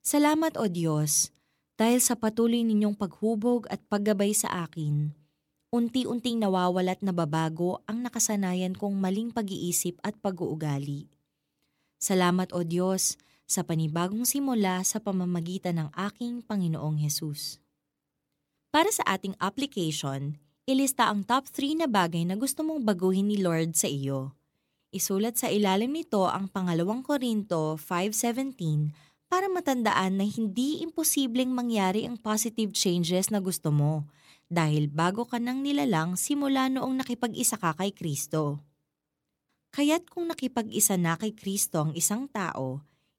Salamat o Diyos, dahil sa patuloy ninyong paghubog at paggabay sa akin, unti-unting nawawalat na babago ang nakasanayan kong maling pag-iisip at pag-uugali. Salamat, O Diyos, sa panibagong simula sa pamamagitan ng aking Panginoong Hesus. Para sa ating application, ilista ang top 3 na bagay na gusto mong baguhin ni Lord sa iyo. Isulat sa ilalim nito ang pangalawang Korinto 5.17 para matandaan na hindi imposibleng mangyari ang positive changes na gusto mo dahil bago ka nang nilalang simula noong nakipag-isa ka kay Kristo. Kaya't kung nakipag-isa na kay Kristo ang isang tao,